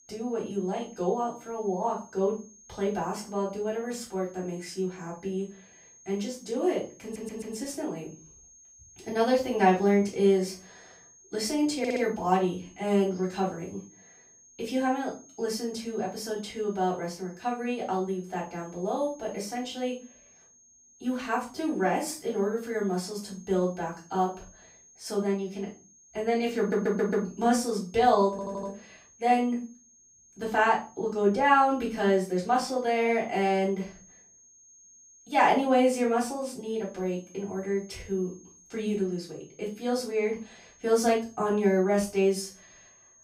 do what you like go out for a walk go play basketball do whatever sport that makes you happy and just do it consistently. Another thing that I've learned is listening to your body and recovering. If you haven't listened to episode 2 about rest and recovery, I'll leave that down below, but essentially you have to rest in order for your muscles to build back up so then you can and then if your muscles build, then the fat will go down because there's muscle there and yeah, anyways, your muscles need a break in order to for you to lose weight. It feels weird. It feels like on your rest days